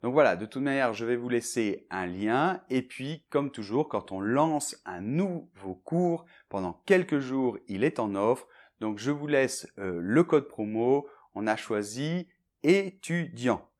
Donc voilà, de toute manière, je vais vous laisser un lien et puis comme toujours, quand on lance un nouveau cours, pendant quelques jours, il est en offre. Donc je vous laisse euh, le code promo, on a choisi étudiant.